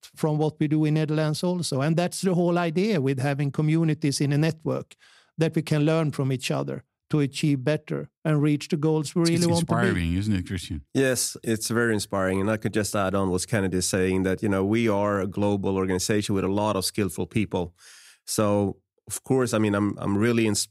from what we do in the Netherlands also. And that's the whole idea with having communities in a network that we can learn from each other. To achieve better and reach the goals we it's really want to be. It's inspiring, isn't it, Christian? Yes, it's very inspiring, and I could just add on what Kennedy is saying—that you know we are a global organization with a lot of skillful people. So, of course, I mean, I'm, I'm really